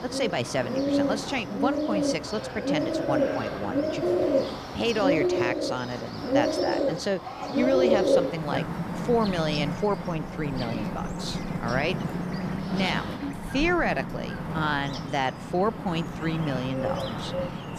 let's say by 70%. Let's change 1.6, let's pretend it's 1.1 that you've paid all your tax on it and that's that. And so you really have something like 4 million, 4.3 million bucks, all right? Now, theoretically on that 4.3 million dollars,